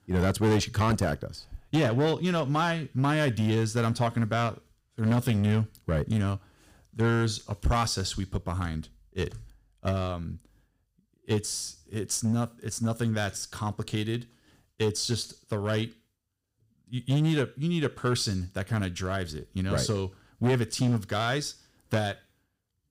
You know, that's where they should contact us. Yeah. Well, you know, my my ideas that I'm talking about, they're nothing new. Right. You know, there's a process we put behind it. Um it's it's not it's nothing that's complicated. It's just the right you, you need a you need a person that kind of drives it, you know. Right. So we have a team of guys that